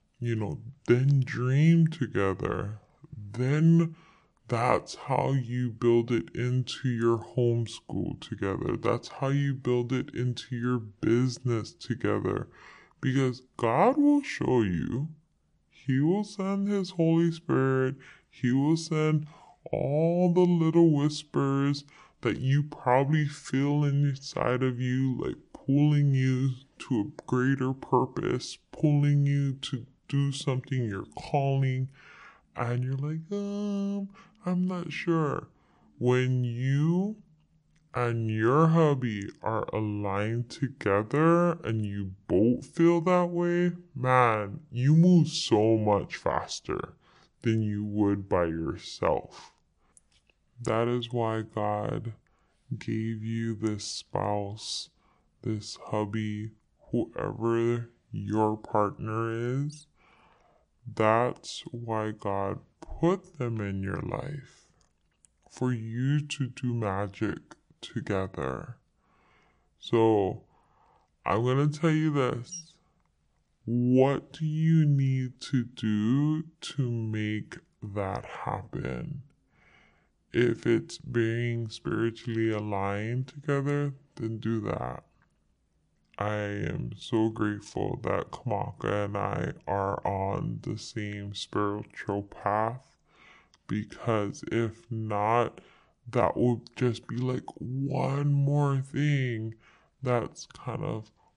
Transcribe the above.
you know, then dream together. Then that's how you build it into your homeschool together. That's how you build it into your business together. Because God will show you. He will send his Holy Spirit. He will send all the little whispers that you probably feel inside of you, like pulling you to a greater purpose, pulling you to do something you're calling and you're like, "Um, I'm not sure when you and your hubby are aligned together and you both feel that way, man, you move so much faster than you would by yourself. That is why God gave you this spouse, this hubby, whoever your partner is. That's why God put them in your life for you to do magic together. So, I'm going to tell you this, what do you need to do to make that happen? If it's being spiritually aligned together, then do that. I am so grateful that Kamaka and I are on the same spiritual path because if not, that would just be like one more thing that's kind of